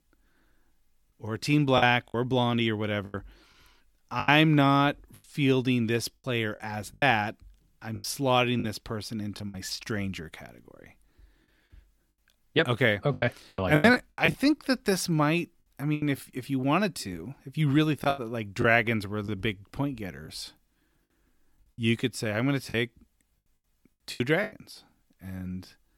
or team black or blondie or whatever I'm not fielding this player as that I'm slotting this person into my stranger category Yep okay okay I like it And that. then I think that this might I mean if if you wanted to if you really thought that like dragons were the big point getters you could say I'm going to take two dragons and,